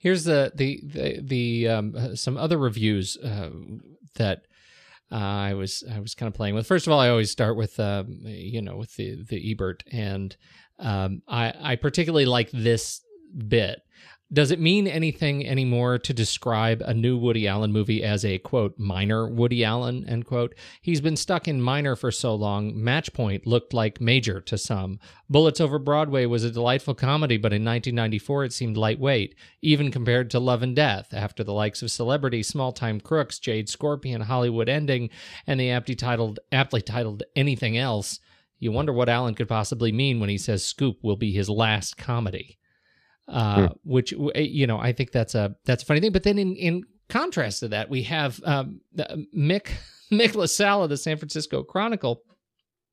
here's the the the, the um some other reviews uh, that uh, i was i was kind of playing with first of all i always start with um you know with the the ebert and um i i particularly like this bit does it mean anything anymore to describe a new Woody Allen movie as a quote, minor Woody Allen, end quote? He's been stuck in minor for so long, Matchpoint looked like major to some. Bullets Over Broadway was a delightful comedy, but in 1994 it seemed lightweight, even compared to Love and Death. After the likes of Celebrity, Small Time Crooks, Jade Scorpion, Hollywood Ending, and the aptly titled, aptly titled Anything Else, you wonder what Allen could possibly mean when he says Scoop will be his last comedy. Uh, mm. Which you know, I think that's a that's a funny thing. But then, in in contrast to that, we have um, the, Mick Mick LaSalle of the San Francisco Chronicle,